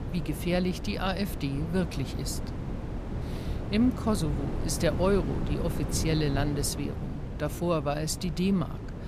wie gefährlich die AfD wirklich ist. Im Kosovo ist der Euro die offizielle Landeswährung. Davor war es die D-Mark.